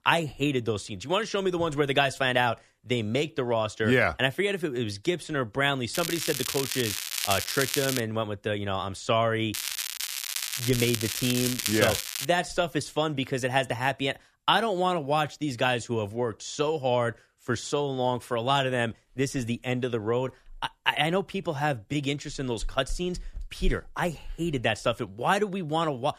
i hated those scenes you want to show me the ones where the guys find out they make the roster yeah and i forget if it was gibson or brownlee somebody said the coaches uh, tricked them and went with the you know i'm sorry you made the team, yeah. so that stuff is fun because it has the happy end. I don't want to watch these guys who have worked so hard for so long. For a lot of them, this is the end of the road. I, I know people have big interest in those cutscenes, Peter. I hated that stuff. Why do we want to?